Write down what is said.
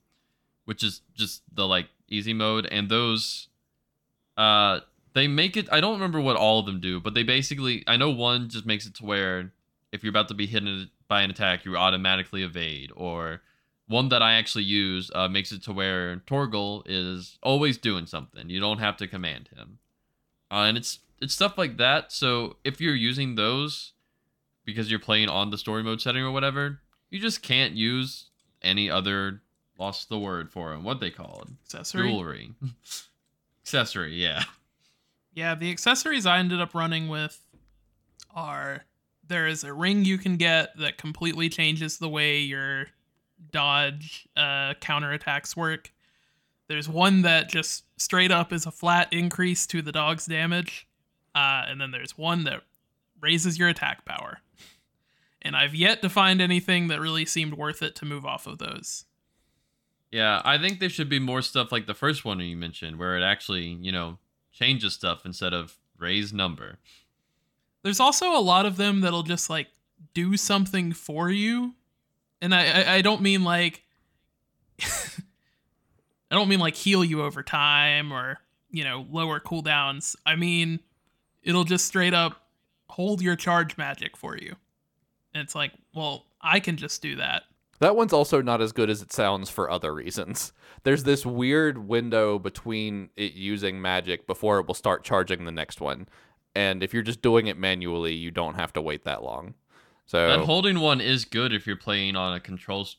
which is just the like easy mode. And those, uh, they make it, I don't remember what all of them do, but they basically, I know one just makes it to where if you're about to be hitting a by an attack, you automatically evade. Or one that I actually use uh, makes it to where Torgol is always doing something. You don't have to command him, uh, and it's it's stuff like that. So if you're using those because you're playing on the story mode setting or whatever, you just can't use any other lost the word for him. What they call it? Accessory. Jewelry. Accessory. Yeah. Yeah. The accessories I ended up running with are there is a ring you can get that completely changes the way your dodge uh, counterattacks work there's one that just straight up is a flat increase to the dog's damage uh, and then there's one that raises your attack power and i've yet to find anything that really seemed worth it to move off of those yeah i think there should be more stuff like the first one you mentioned where it actually you know changes stuff instead of raise number there's also a lot of them that'll just like do something for you. And I, I, I don't mean like, I don't mean like heal you over time or, you know, lower cooldowns. I mean, it'll just straight up hold your charge magic for you. And it's like, well, I can just do that. That one's also not as good as it sounds for other reasons. There's this weird window between it using magic before it will start charging the next one. And if you're just doing it manually, you don't have to wait that long. So, that holding one is good if you're playing on a control